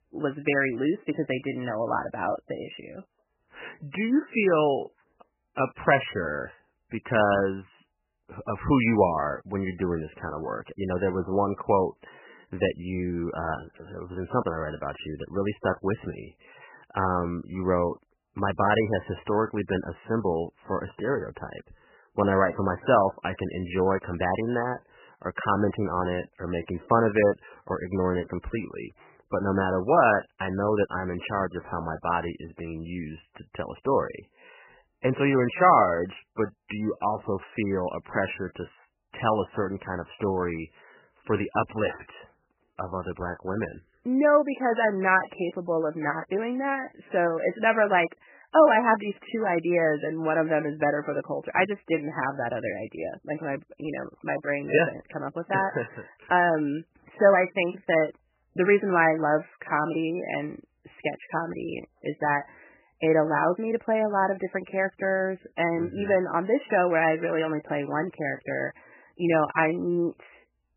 was very loose because they didn't know a lot about the issue. Do you feel a pressure because of who you are when you're doing this kind of work you know there was one quote that you uh, it was in something i read about you that really stuck with me um, you wrote my body has historically been a symbol for a stereotype when i write for myself i can enjoy combating that or commenting on it or making fun of it or ignoring it completely but no matter what i know that i'm in charge of how my body is being used to tell a story and so you're in charge but do you also feel a pressure to s- tell a certain kind of story for the uplift of other black women no because i'm not capable of not doing that so it's never like oh i have these two ideas and one of them is better for the culture i just didn't have that other idea like my you know my brain doesn't yeah. come up with that um, so i think that the reason why i love comedy and sketch comedy is that it allows me to play a lot of different characters. And mm-hmm. even on this show, where I really only play one character, you know, I meet